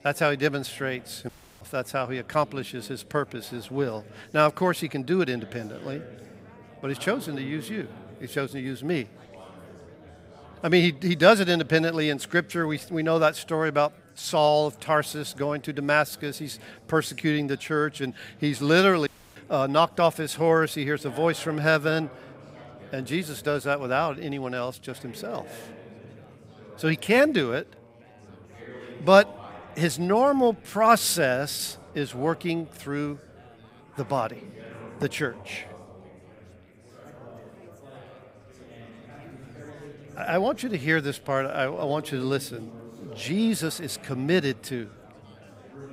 That's how he demonstrates himself. That's how he accomplishes his purpose, his will. Now, of course, he can do it independently, but he's chosen to use you, he's chosen to use me. I mean, he, he does it independently in scripture. We, we know that story about. Saul of Tarsus going to Damascus. He's persecuting the church and he's literally uh, knocked off his horse. He hears a voice from heaven. And Jesus does that without anyone else, just himself. So he can do it, but his normal process is working through the body, the church. I want you to hear this part, I want you to listen. Jesus is committed to,